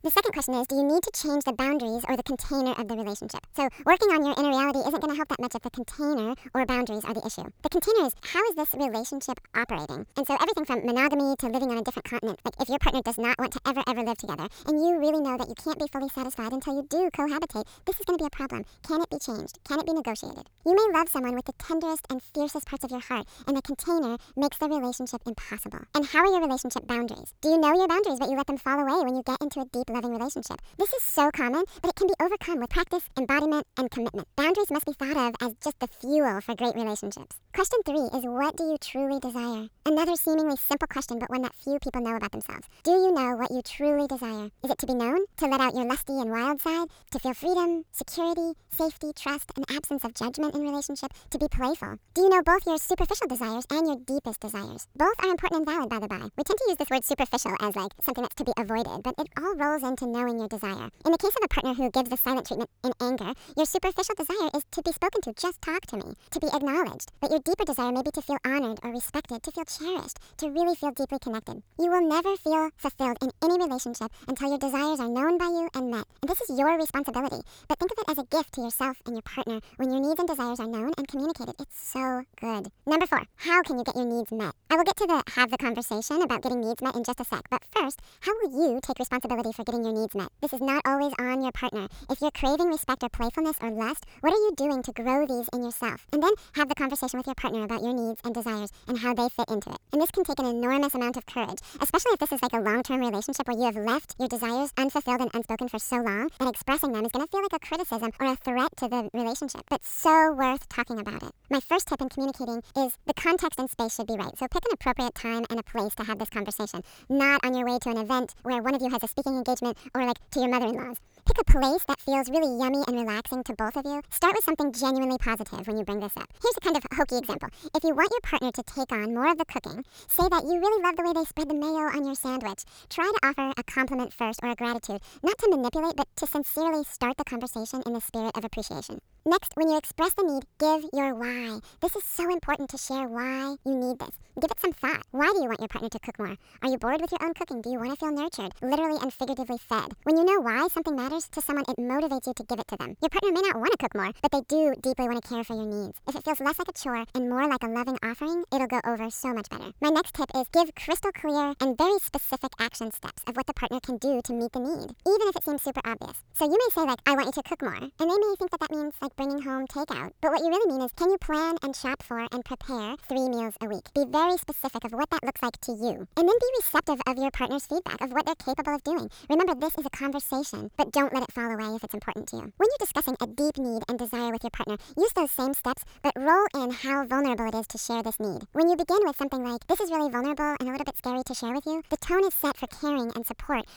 The second question is, do you need to change the boundaries or the container of the relationship? So working on your inner reality isn't going to help that much if the container or boundaries are the issue. The container is how is this relationship operating? And so, everything from monogamy to living on a different continent, like if your partner does not want to ever, ever live together and you really know that you can't be fully satisfied until you do cohabitate, this is going to be a problem. Can it be changed? Can it be negotiated? You may love someone with the tenderest and fiercest parts of your heart, and the container makes the relationship impossible. And how are your relationship boundaries? Do you know your boundaries, but you let them fall away when you get into a deep, loving relationship? This is so common, but it can be overcome with practice, embodiment, and commitment. Boundaries must be thought of as just the fuel for great relationships. Question 3 is what do you truly desire another seemingly simple question but one that few people know about themselves do you know what you truly desire is it to be known to let out your lusty and wild side to feel freedom security safety trust and absence of judgment in relationship to be playful do you know both your superficial desires and your deepest desires both are important and valid by the by we tend to use this word superficial as like something that's to be avoided but it all rolls into knowing your desire. in the case of a partner who gives the silent treatment in anger your superficial desire is to be spoken to just talk to me to be acknowledged. But your deeper desire may be to feel honored or respected, to feel cherished, to really feel deeply connected. You will never feel fulfilled in any relationship until your desires are known by you and met. And this is your responsibility. But think of it as a gift to yourself and your partner when your needs and desires are known and communicated. It's so good. Number four how can you get your needs met? I will get to the have the conversation about getting needs met in just a sec, but first, how will you take responsibility for getting your needs met? This is not always on your partner. If you're craving respect or playfulness or lust, what are you doing to grow these in yourself? And then have the conversation with your partner about your needs and desires and how they fit into it. And this can take an enormous amount of courage, especially if this is like a long term relationship where you have left your desires unfulfilled and unspoken for so long that expressing them is going to feel like a criticism or a threat to the relationship, but so worth talking about it. My first tip in communicating is the context and space should be right. So pick an appropriate time and a place to have this conversation, not on your way to an event where one of you has a speaking engagement or like to your mother in law's. Pick a place that feels really yummy and relaxing to both of you. Start with something genuinely positive when you bring this up. Here's a kind of hokey example. If you want your partner to take on more of the cooking, say that you really love the way they spread the mayo on your sandwich. Try to offer a compliment first or a gratitude, not to manipulate, but to sincerely start the conversation in the spirit of appreciation. Next, when you express the need, give your why. This is so important to share why you need this. Give it some thought. Why do you want your partner to cook more? Are you bored with your own cooking? Do you want to feel nurtured, literally and figuratively fed? When you know why something matters to someone it motivates you to give it to them. Your partner may not want to cook more, but they do deeply want to care for your needs. If it feels less like a chore and more like a loving offering, it'll go over so much better. My next tip is give crystal clear and very specific action steps of what the partner can do to meet the need, even if it seems super obvious. So you may say like I want you to cook more. And they may think that that means like bringing home takeout. But what you really mean is, can you plan and shop for and prepare three meals a week? Be very specific of what that looks like to you. And then be receptive of your partner's feedback, of what they're capable of doing. Remember, this is a conversation, but don't let it fall away if it's important to you. When you're discussing a deep need and desire with your partner, use those same steps, but Roll in how vulnerable it is to share this need. When you begin with something like, This is really vulnerable and a little bit scary to share with you, the tone is set for caring and support